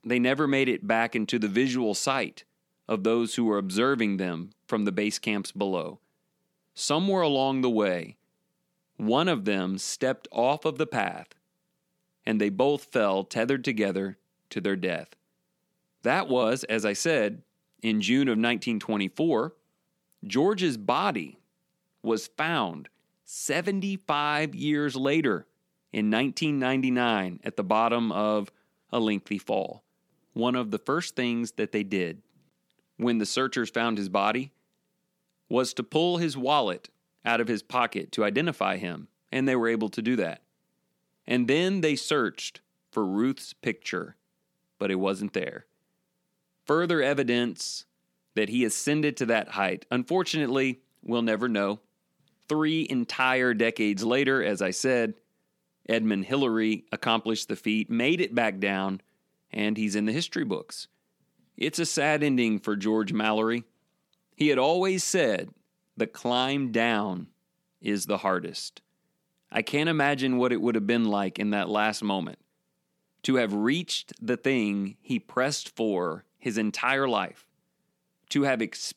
they never made it back into the visual sight of those who were observing them from the base camps below. Somewhere along the way, one of them stepped off of the path and they both fell tethered together to their death. That was, as I said, in June of 1924. George's body was found. 75 years later, in 1999, at the bottom of a lengthy fall. One of the first things that they did when the searchers found his body was to pull his wallet out of his pocket to identify him, and they were able to do that. And then they searched for Ruth's picture, but it wasn't there. Further evidence that he ascended to that height. Unfortunately, we'll never know. Three entire decades later, as I said, Edmund Hillary accomplished the feat, made it back down, and he's in the history books. It's a sad ending for George Mallory. He had always said, The climb down is the hardest. I can't imagine what it would have been like in that last moment to have reached the thing he pressed for his entire life, to have